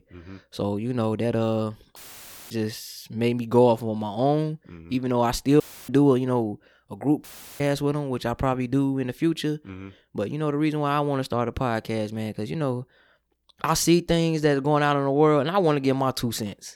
so you know that uh just made me go off on my own mm-hmm. even though I still do a you know a group podcast with them which I probably do in the future mm-hmm. but you know the reason why I want to start a podcast man because you know I see things that are going out in the world and I want to get my two cents